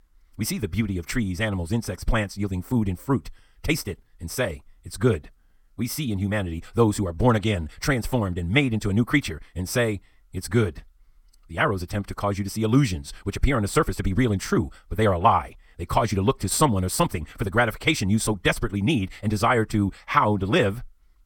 We see the beauty of trees, animals, insects, plants yielding food and fruit. Taste it and say, It's good. We see in humanity those who are born again, transformed, and made into a new creature, and say, It's good. The arrows attempt to cause you to see illusions, which appear on the surface to be real and true, but they are a lie. They cause you to look to someone or something for the gratification you so desperately need and desire to how to live,